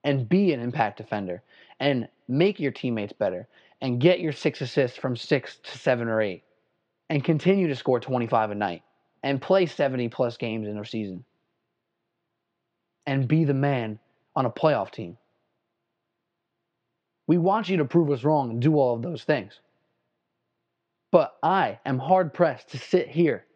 and be an impact defender and make your teammates better and get your six assists from six to seven or eight and continue to score 25 a night and play 70 plus games in a season and be the man on a playoff team. We want you to prove us wrong and do all of those things. But I am hard pressed to sit here